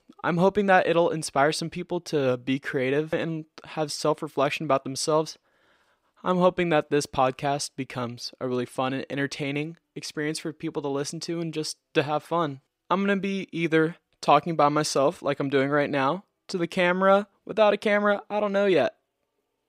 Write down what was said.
I'm hoping that it'll inspire some people to be creative and have self reflection about themselves. I'm hoping that this podcast becomes a really fun and entertaining experience for people to listen to and just to have fun. I'm going to be either talking by myself, like I'm doing right now, to the camera. Without a camera, I don't know yet.